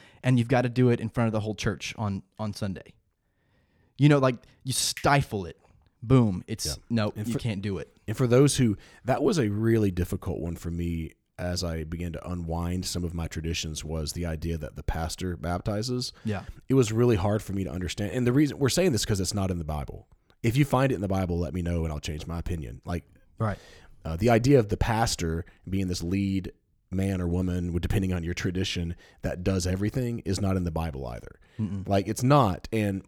And you've got to do it in front of the whole church on on Sunday. You know, like you stifle it. Boom. It's yeah. no, nope, you can't do it. And for those who that was a really difficult one for me as I began to unwind some of my traditions was the idea that the pastor baptizes. Yeah, it was really hard for me to understand. And the reason we're saying this because it's not in the Bible. If you find it in the Bible, let me know and I'll change my opinion. Like, right? Uh, the idea of the pastor being this lead man or woman, depending on your tradition, that does everything is not in the Bible either. Mm-mm. Like, it's not. And